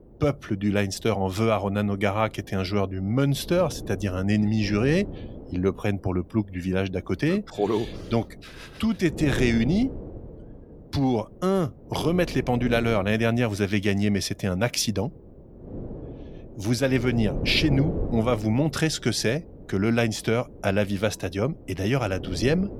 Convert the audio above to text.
peuple du Leinster en veut à Ronan O'Gara qui était un joueur du Munster, c'est-à-dire un ennemi juré. Ils le prennent pour le plouc du village d'à côté. Prolo. Donc tout était réuni pour, un, remettre les pendules à l'heure. L'année dernière, vous avez gagné, mais c'était un accident. Vous allez venir chez nous, on va vous montrer ce que c'est que le Leinster à l'Aviva Stadium. Et d'ailleurs, à la douzième,